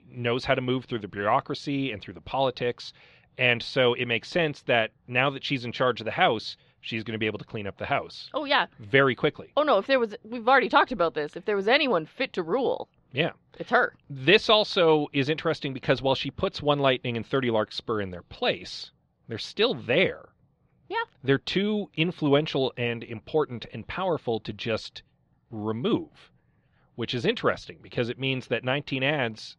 knows how to move through the bureaucracy and through the politics. And so it makes sense that now that she's in charge of the house, she's going to be able to clean up the house oh yeah very quickly oh no if there was we've already talked about this if there was anyone fit to rule yeah it's her this also is interesting because while she puts one lightning and 30 lark spur in their place they're still there yeah they're too influential and important and powerful to just remove which is interesting because it means that 19 ads